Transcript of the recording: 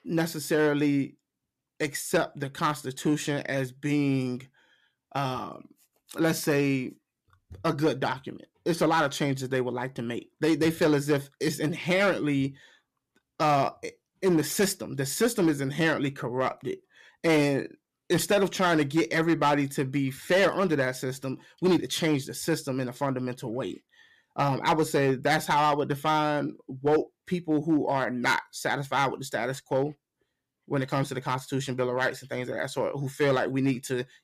necessarily accept the Constitution as being, um, let's say, a good document. It's a lot of changes they would like to make. They, they feel as if it's inherently uh, in the system. The system is inherently corrupted. And instead of trying to get everybody to be fair under that system, we need to change the system in a fundamental way. Um, I would say that's how I would define woke people who are not satisfied with the status quo when it comes to the Constitution, Bill of Rights, and things of that sort, who feel like we need to